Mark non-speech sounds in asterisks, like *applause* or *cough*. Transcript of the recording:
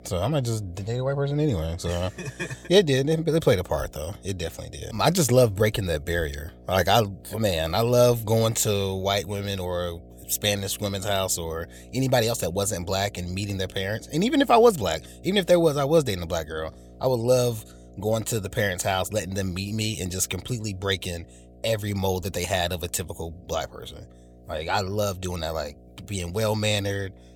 so I'm not just date a white person anyway. So *laughs* it did. It, it played a part, though. It definitely did. I just love breaking that barrier. Like I, man, I love going to white women or Spanish women's house or anybody else that wasn't black and meeting their parents. And even if I was black, even if there was, I was dating a black girl. I would love going to the parents' house, letting them meet me, and just completely breaking every mold that they had of a typical black person. Like I love doing that. Like being well mannered.